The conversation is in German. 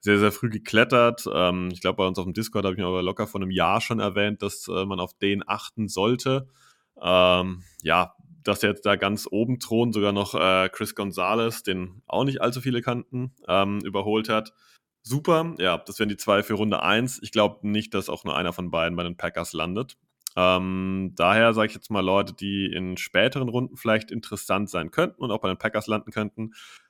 sehr, sehr früh geklettert. Ähm, ich glaube, bei uns auf dem Discord habe ich mir aber locker vor einem Jahr schon erwähnt, dass äh, man auf den achten sollte. Ähm, ja, dass jetzt da ganz oben drohen sogar noch äh, Chris Gonzalez, den auch nicht allzu viele kannten, ähm, überholt hat. Super. Ja, das wären die zwei für Runde eins. Ich glaube nicht, dass auch nur einer von beiden bei den Packers landet. Ähm, daher sage ich jetzt mal Leute, die in späteren Runden vielleicht interessant sein könnten und auch bei den Packers landen könnten.